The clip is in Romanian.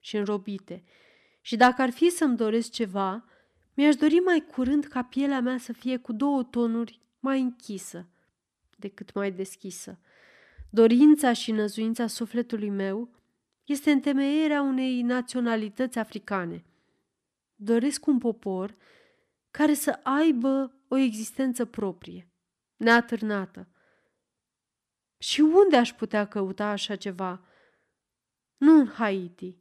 și înrobite, și dacă ar fi să-mi doresc ceva, mi-aș dori mai curând ca pielea mea să fie cu două tonuri mai închisă decât mai deschisă dorința și năzuința sufletului meu este întemeierea unei naționalități africane. Doresc un popor care să aibă o existență proprie, neatârnată. Și unde aș putea căuta așa ceva? Nu în Haiti,